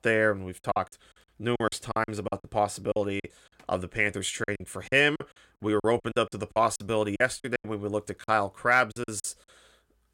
there, and we've talked numerous times about the possibility of the Panthers trading for him. We were opened up to the possibility yesterday when we looked at Kyle Krabs' uh,